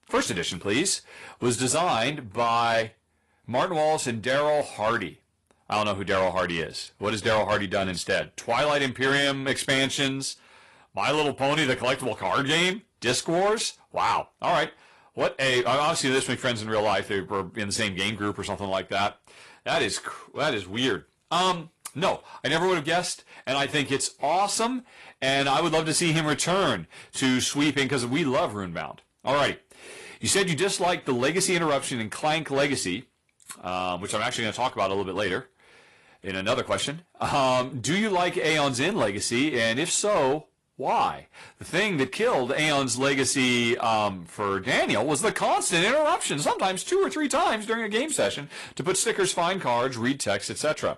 first edition, please. Was designed by Martin Wallace and Daryl Hardy. I don't know who Daryl Hardy is. What has Daryl Hardy done instead? Twilight Imperium expansions, My Little Pony the Collectible Card Game, Disc Wars. Wow. All right. What a obviously this many friends in real life. They were in the same game group or something like that. That is that is weird. Um, no, I never would have guessed, and I think it's awesome and i would love to see him return to sweeping because we love runebound alrighty you said you disliked the legacy interruption in clank legacy um, which i'm actually going to talk about a little bit later in another question um, do you like aeon's in legacy and if so why the thing that killed aeon's legacy um, for daniel was the constant interruption sometimes two or three times during a game session to put stickers find cards read text etc